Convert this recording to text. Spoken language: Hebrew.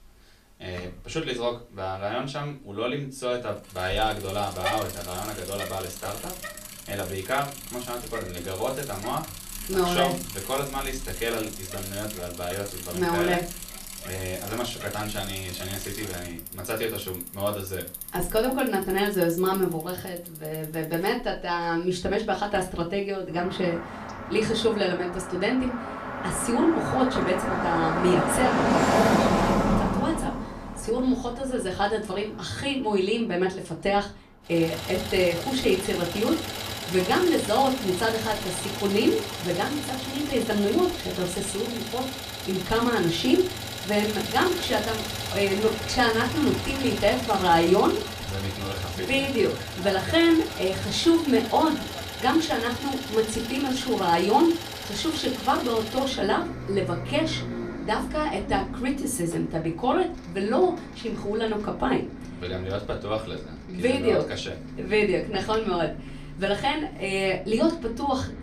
Uh, פשוט לזרוק, והרעיון שם הוא לא למצוא את הבעיה הגדולה הבאה או את הרעיון הגדול הבא לסטארט-אפ, אלא בעיקר, כמו שאמרתי קודם, לגרות את המוח, לחשוב וכל הזמן להסתכל על הזדמנויות ועל בעיות ודברים מעולה. כאלה. מעולה. Uh, אז זה משהו קטן שאני, שאני עשיתי, ואני מצאתי אותו שהוא מאוד עוזר. אז קודם כל, נתנאל, זו יוזמה מבורכת, ו- ובאמת, אתה משתמש באחת האסטרטגיות, גם שלי חשוב ללמד את הסטודנטים. הסיעור מוחות שבעצם אתה מייצר בפלטפורמה של הקבוצת וואטסאפ, סיעור מוחות הזה זה אחד הדברים הכי מועילים באמת לפתח אה, את אה, חוש היצירתיות, וגם לזהות מצד אחד את הסיכונים, וגם מצד שני את ההזדמנויות כשאתה עושה סיעור מוחות עם כמה אנשים, והם גם כשאתה... כשאנחנו נוטים להתאהב ברעיון. אז הם יתנו לך פידרה. בדיוק. זה. ולכן חשוב מאוד, גם כשאנחנו מציפים איזשהו רעיון, חשוב שכבר באותו שלב לבקש דווקא את הקריטיסיזם, את הביקורת, ולא שימחאו לנו כפיים. וגם להיות פתוח לזה, כי בדיוק, זה מאוד קשה. בדיוק, נכון מאוד. ולכן, להיות פתוח,